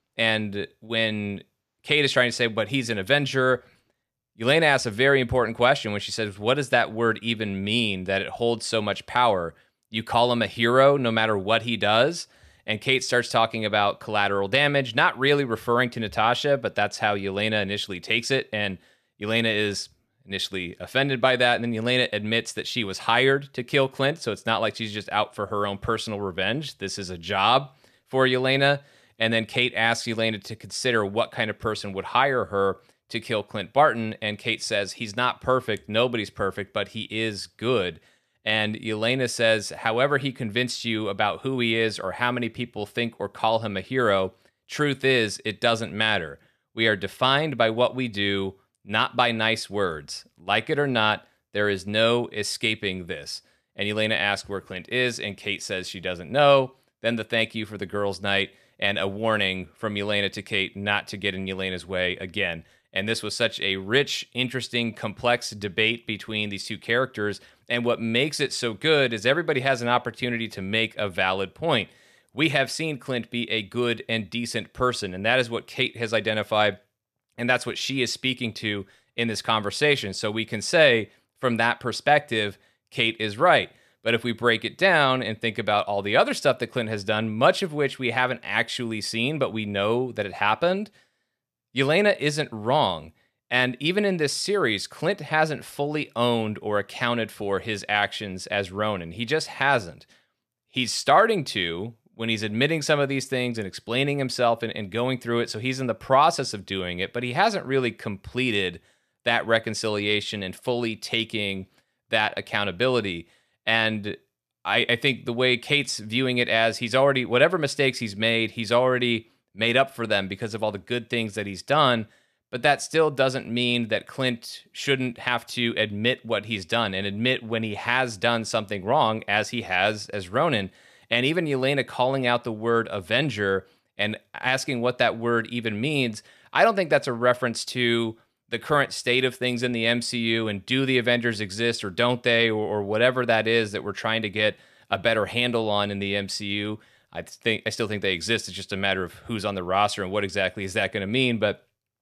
and when kate is trying to say but he's an avenger elena asks a very important question when she says what does that word even mean that it holds so much power you call him a hero no matter what he does and kate starts talking about collateral damage not really referring to natasha but that's how elena initially takes it and Elena is initially offended by that. And then Elena admits that she was hired to kill Clint. So it's not like she's just out for her own personal revenge. This is a job for Elena. And then Kate asks Elena to consider what kind of person would hire her to kill Clint Barton. And Kate says, He's not perfect. Nobody's perfect, but he is good. And Elena says, However, he convinced you about who he is or how many people think or call him a hero, truth is, it doesn't matter. We are defined by what we do. Not by nice words. Like it or not, there is no escaping this. And Elena asks where Clint is, and Kate says she doesn't know. Then the thank you for the girls' night, and a warning from Elena to Kate not to get in Elena's way again. And this was such a rich, interesting, complex debate between these two characters. And what makes it so good is everybody has an opportunity to make a valid point. We have seen Clint be a good and decent person, and that is what Kate has identified. And that's what she is speaking to in this conversation. So we can say from that perspective, Kate is right. But if we break it down and think about all the other stuff that Clint has done, much of which we haven't actually seen, but we know that it happened, Yelena isn't wrong. And even in this series, Clint hasn't fully owned or accounted for his actions as Ronan. He just hasn't. He's starting to. When he's admitting some of these things and explaining himself and, and going through it. So he's in the process of doing it, but he hasn't really completed that reconciliation and fully taking that accountability. And I, I think the way Kate's viewing it as he's already, whatever mistakes he's made, he's already made up for them because of all the good things that he's done. But that still doesn't mean that Clint shouldn't have to admit what he's done and admit when he has done something wrong, as he has as Ronan. And even Yelena calling out the word "Avenger" and asking what that word even means. I don't think that's a reference to the current state of things in the MCU and do the Avengers exist or don't they or whatever that is that we're trying to get a better handle on in the MCU. I think I still think they exist. It's just a matter of who's on the roster and what exactly is that going to mean. But